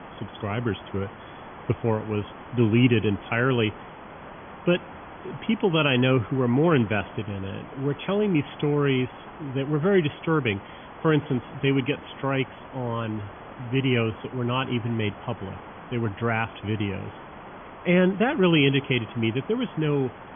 subscribers to it before it was deleted entirely. But people that I know who were more invested in it were telling me stories that were very disturbing. For instance, they would get strikes on videos that were not even made public. They were draft videos. And that really indicated to me that there was no